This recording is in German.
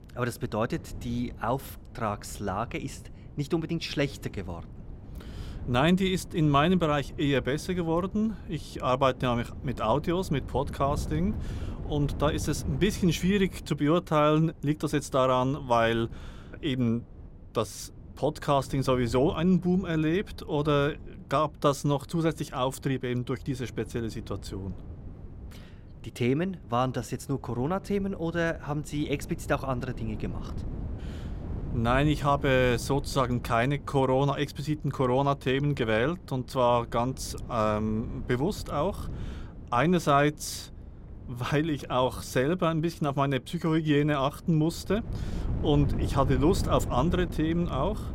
Aber das bedeutet, die Auftragslage ist nicht unbedingt schlechter geworden. Nein, die ist in meinem Bereich eher besser geworden. Ich arbeite nämlich mit Audios, mit Podcasting und da ist es ein bisschen schwierig zu beurteilen, liegt das jetzt daran, weil eben das Podcasting sowieso einen Boom erlebt oder gab das noch zusätzlich Auftrieb eben durch diese spezielle Situation. Die Themen, waren das jetzt nur Corona-Themen oder haben Sie explizit auch andere Dinge gemacht? Nein, ich habe sozusagen keine Corona, expliziten Corona-Themen gewählt und zwar ganz ähm, bewusst auch. Einerseits, weil ich auch selber ein bisschen auf meine Psychohygiene achten musste und ich hatte Lust auf andere Themen auch